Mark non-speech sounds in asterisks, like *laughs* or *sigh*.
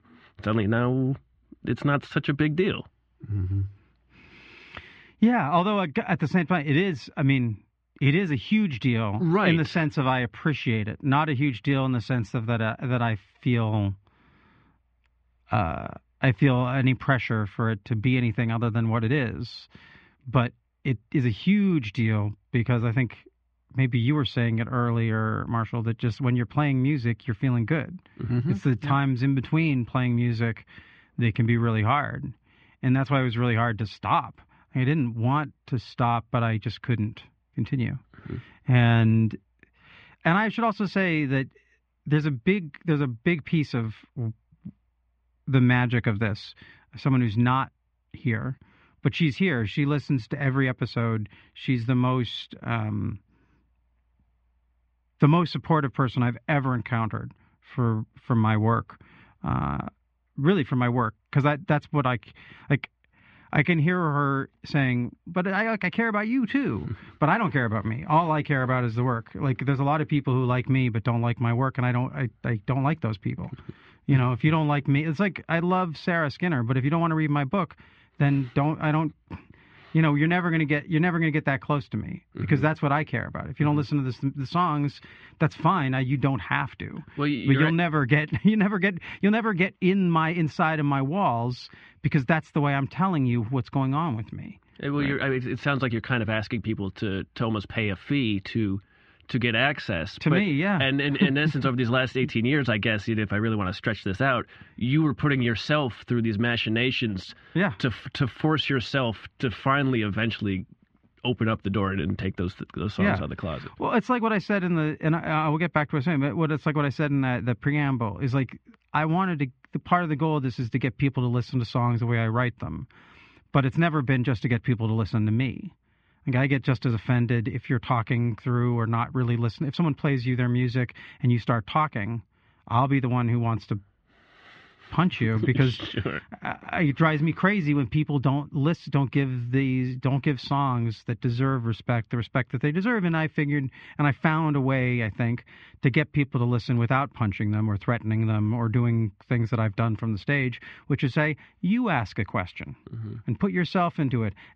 suddenly now, it's not such a big deal. Mm-hmm. Yeah, although at the same time, it is. I mean, it is a huge deal right. in the sense of I appreciate it. Not a huge deal in the sense of that uh, that I feel, uh, I feel any pressure for it to be anything other than what it is, but it is a huge deal because i think maybe you were saying it earlier marshall that just when you're playing music you're feeling good mm-hmm. it's the yeah. times in between playing music that can be really hard and that's why it was really hard to stop i didn't want to stop but i just couldn't continue mm-hmm. and and i should also say that there's a big there's a big piece of the magic of this someone who's not here but she's here. She listens to every episode. She's the most um, the most supportive person I've ever encountered for, for my work. Uh, really, for my work, because that's what I like. I can hear her saying, "But I, like, I care about you too." But I don't care about me. All I care about is the work. Like, there's a lot of people who like me, but don't like my work, and I don't. I, I don't like those people. You know, if you don't like me, it's like I love Sarah Skinner. But if you don't want to read my book. Then don't I don't, you know you're never gonna get you're never gonna get that close to me because mm-hmm. that's what I care about. If you don't mm-hmm. listen to the, the songs, that's fine. I you don't have to. Well, but you'll right. never get you never get you'll never get in my inside of my walls because that's the way I'm telling you what's going on with me. Well, right? you're, I mean, it sounds like you're kind of asking people to, to almost pay a fee to. To get access. To but, me, yeah. And, and, and *laughs* in essence, over these last 18 years, I guess, if I really want to stretch this out, you were putting yourself through these machinations yeah. to, to force yourself to finally eventually open up the door and, and take those, those songs yeah. out of the closet. Well, it's like what I said in the – and I, I will get back to what I say, but what It's like what I said in the, the preamble is like I wanted to – part of the goal of this is to get people to listen to songs the way I write them. But it's never been just to get people to listen to me. I get just as offended if you're talking through or not really listening. If someone plays you their music and you start talking, I'll be the one who wants to. Punch you because it drives me crazy when people don't list, don't give these, don't give songs that deserve respect, the respect that they deserve. And I figured, and I found a way, I think, to get people to listen without punching them or threatening them or doing things that I've done from the stage, which is say, you ask a question Mm -hmm. and put yourself into it